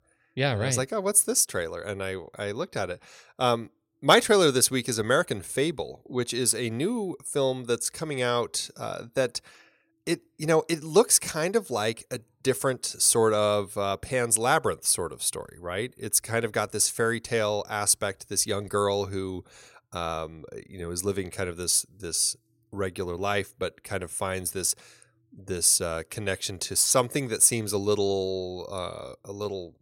yeah right and i was like oh what's this trailer and i i looked at it um my trailer this week is american fable which is a new film that's coming out uh, that it, you know it looks kind of like a different sort of uh, pan's labyrinth sort of story right it's kind of got this fairy tale aspect this young girl who um, you know is living kind of this this regular life but kind of finds this this uh, connection to something that seems a little uh, a little